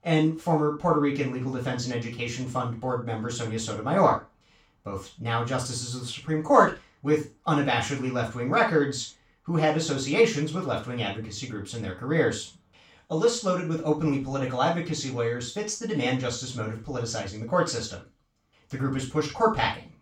and former Puerto Rican Legal Defense and Education Fund board member Sonia Sotomayor, both now justices of the Supreme Court with unabashedly left wing records who had associations with left wing advocacy groups in their careers. A list loaded with openly political advocacy lawyers fits the demand justice mode of politicizing the court system. The group has pushed court packing,